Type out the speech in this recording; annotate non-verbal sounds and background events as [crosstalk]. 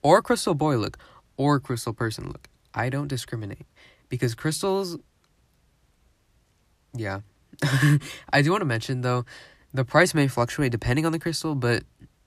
or crystal boy look or crystal person look. I don't discriminate because crystals yeah, [laughs] I do want to mention though the price may fluctuate depending on the crystal, but